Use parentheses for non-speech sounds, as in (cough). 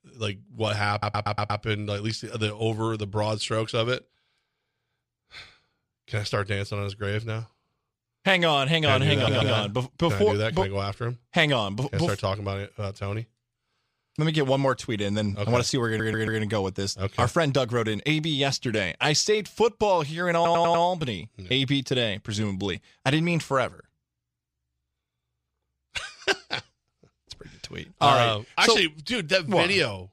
like what happened, like, at least the, the over the broad strokes of it. Can I start dancing on his grave now? Hang on, hang, can I do hang on, hang Bef- on. Before can I do that, can be- I go after him? Hang on. Be- can be- I start be- talking about, it, about Tony? Let me get one more tweet in, then okay. I want to see where we're going to go with this. Okay. Our friend Doug wrote in AB yesterday. I stayed football here in Albany. Mm-hmm. AB today, presumably. I didn't mean forever. (laughs) (laughs) That's a pretty good tweet. All uh, right. um, so, actually, dude, that what? video,